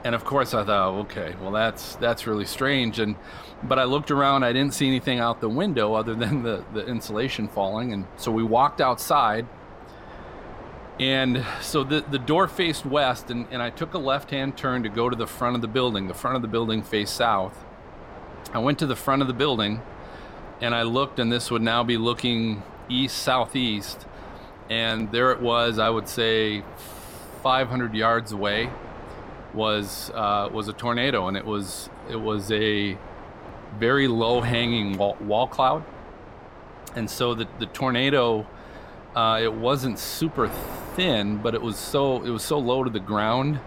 and of course I thought, okay, well that's that's really strange, and but I looked around, I didn't see anything out the window other than the the insulation falling, and so we walked outside and so the, the door faced west, and, and i took a left-hand turn to go to the front of the building. the front of the building faced south. i went to the front of the building, and i looked, and this would now be looking east-southeast. and there it was, i would say, 500 yards away, was uh, was a tornado, and it was it was a very low-hanging wall, wall cloud. and so the, the tornado, uh, it wasn't super thick thin but it was so it was so low to the ground